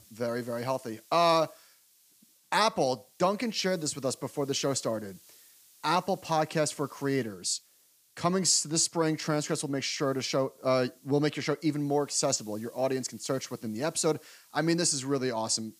Very very healthy. Uh, Apple. Duncan shared this with us before the show started. Apple Podcast for creators. Coming this spring, transcripts will make sure to show. Uh, will make your show even more accessible. Your audience can search within the episode. I mean, this is really awesome.